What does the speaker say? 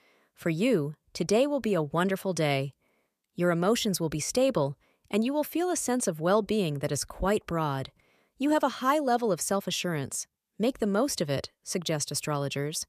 For you, today will be a wonderful day. Your emotions will be stable, and you will feel a sense of well-being that is quite broad. You have a high level of self-assurance. Make the most of it, suggest astrologers.